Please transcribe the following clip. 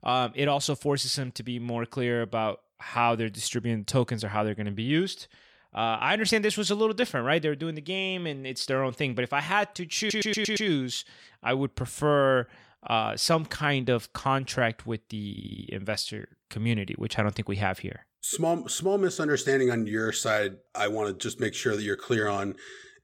it also forces them to be more clear about how they're distributing tokens or how they're going to be used. Uh, I understand this was a little different, right? They're doing the game and it's their own thing. But if I had to choose, I would prefer uh, some kind of contract with the investor community, which I don't think we have here small small misunderstanding on your side I want to just make sure that you're clear on